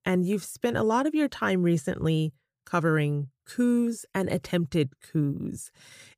and you've spent a lot of your time recently covering coups and attempted coups.